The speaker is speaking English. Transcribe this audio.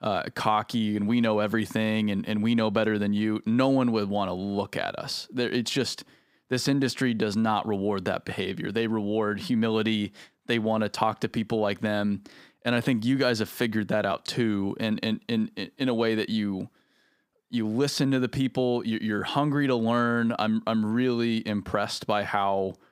uh, cocky and we know everything and, and we know better than you no one would want to look at us there it's just this industry does not reward that behavior they reward humility they want to talk to people like them and I think you guys have figured that out too and in in in a way that you you listen to the people you are hungry to learn i'm I'm really impressed by how